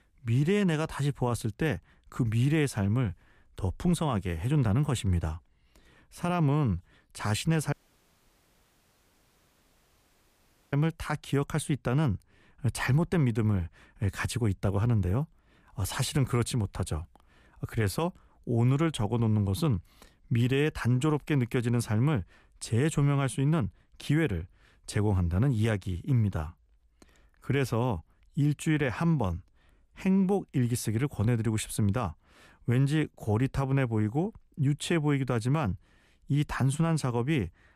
미래의 내가 다시 보았을 때그 미래의 삶을 더 풍성하게 해준다는 것입니다. 사람은 자신의 삶을 다 기억할 수 있다는 잘못된 믿음을 가지고 있다고 하는데요. 사실은 그렇지 못하죠. 그래서 오늘을 적어 놓는 것은 미래의 단조롭게 느껴지는 삶을 재조명할 수 있는 기회를 제공한다는 이야기입니다. 그래서 일주일에 한번 행복 일기 쓰기를 권해드리고 싶습니다. 왠지 고리타분해 보이고 유치해 보이기도 하지만 이 단순한 작업이